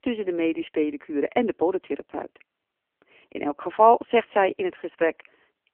tussen de medisch pedicure en de polytherapeut. In elk geval zegt zij in het gesprek: